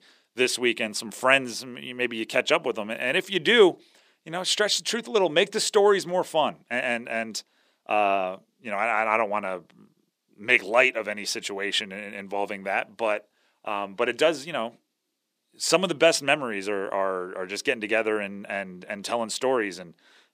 this weekend some friends maybe you catch up with them and if you do you know stretch the truth a little make the stories more fun and and uh, you know i, I don't want to make light of any situation involving that but um, but it does you know some of the best memories are are, are just getting together and and, and telling stories and